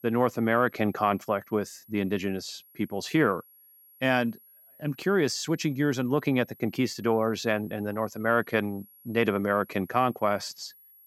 the North American conflict with the indigenous peoples here. And I'm curious, switching gears and looking at the conquistadors and, and the North American Native American conquests,